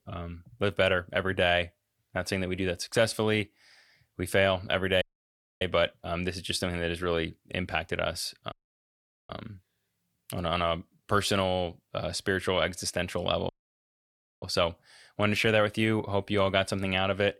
um, live better every day not saying that we do that successfully we fail every day but um, this is just something that has really impacted us um, on, on a personal uh, spiritual existential level so i wanted to share that with you hope you all got something out of it